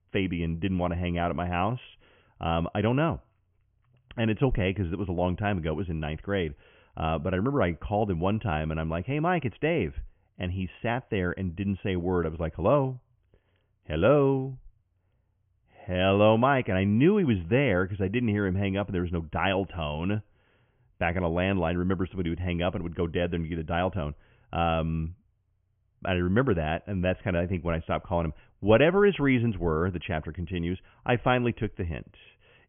Fabian didn't want to hang out at my house. Um, I don't know. And it's okay because it was a long time ago. It was in ninth grade. Uh, but I remember I called him one time and I'm like, hey, Mike, it's Dave. And he sat there and didn't say a word. I was like, hello. Hello. Hello, Mike. And I knew he was there because I didn't hear him hang up and there was no dial tone. Back on a landline, remember somebody would hang up and would go dead, then you'd get a dial tone. Um, I remember that, and that's kind of, I think, when I stopped calling him. Whatever his reasons were, the chapter continues, I finally took the hint."